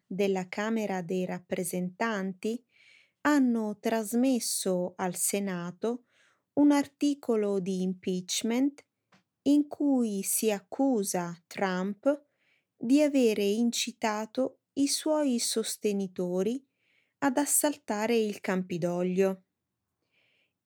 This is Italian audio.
della Camera dei rappresentanti hanno trasmesso al Senato un articolo di impeachment in cui si accusa Trump di avere incitato i suoi sostenitori ad assaltare il Campidoglio.